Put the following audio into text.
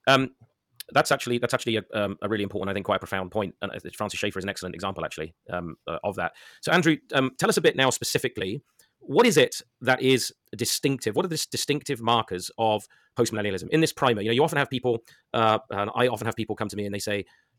that's actually that's actually a um, a really important I think quite a profound point and Francis Schaeffer is an excellent example actually um, uh, of that. So Andrew, um, tell us a bit now specifically, what is it that is distinctive? What are the distinctive markers of post-millennialism in this primer? You know, you often have people, uh, and I often have people come to me and they say.